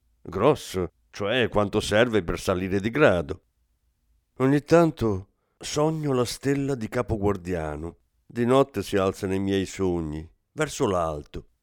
grosso, cioè quanto serve per salire di grado. Ogni tanto sogno la stella di capoguardiano. Di notte si alza nei miei sogni, verso l'alto,